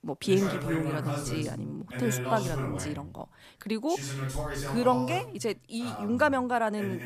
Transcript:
뭐, 비행기 비용이라든지, 아니면 호텔 숙박이라든지, 이런 거. 그리고, 그런 게 이제 이 윤가명가라는